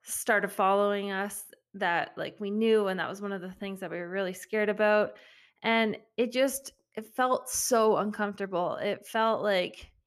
started following us that like we knew, and that was one of the things that we were really scared about. And it just, it felt so uncomfortable. It felt like,